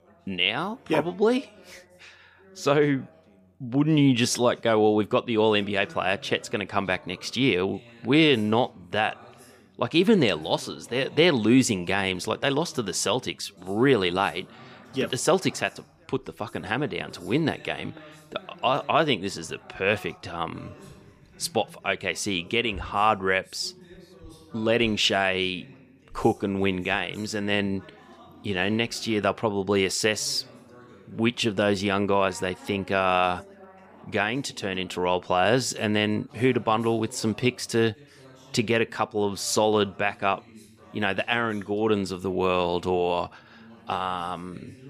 now probably yep. so wouldn't you just like go well we've got the all nba player chet's going to come back next year we're not that like even their losses they're, they're losing games like they lost to the celtics really late yeah the celtics had to put the fucking hammer down to win that game i, I think this is the perfect um spot for okc getting hard reps letting shay cook and win games and then you know, next year they'll probably assess which of those young guys they think are going to turn into role players, and then who to bundle with some picks to to get a couple of solid backup. You know, the Aaron Gordons of the world, or um,